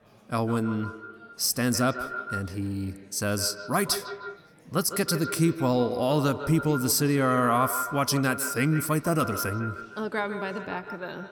elwyn stands up and he says right let's get to the keep while all the people of the city are off watching that thing fight that other thing. i'll grab him by the back of the